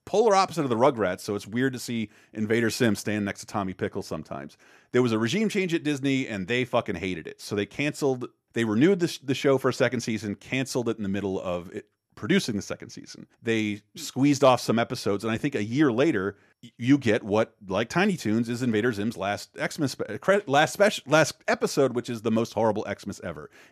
polar opposite of the Rugrats. So it's weird to see Invader Sim stand next to Tommy Pickle. Sometimes there was a regime change at Disney, and they fucking hated it. So they canceled. They renewed the the show for a second season, canceled it in the middle of it producing the second season. They squeezed off some episodes and I think a year later you get what like Tiny tunes is Invader Zim's last Xmas spe- last special last, spe- last episode which is the most horrible Xmas ever.